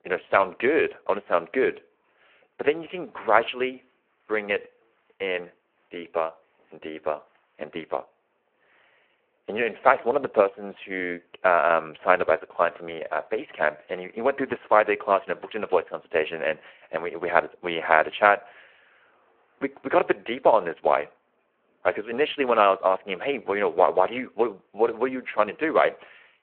you know, sound good. I want to sound good, but then you can gradually bring it in deeper and deeper and deeper. And you know, in fact, one of the persons who um, signed up as a client for me at Basecamp, and he, he went through this five-day class. You know, booked in a voice consultation, and and we, we had a, we had a chat. We, we got a bit deeper on this why, right? Because initially, when I was asking him, hey, well, you know, why, why do you what, what what are you trying to do, right?